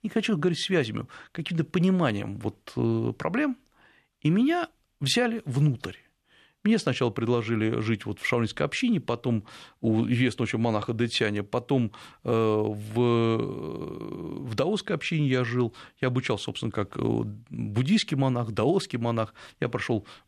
не хочу говорить связями, каким-то пониманием вот, проблем. И меня взяли внутрь. Мне сначала предложили жить вот в Шауринской общине, потом, у известно монаха детяне потом в, в Даосской общине я жил. Я обучал, собственно, как буддийский монах, Даосский монах, я прошел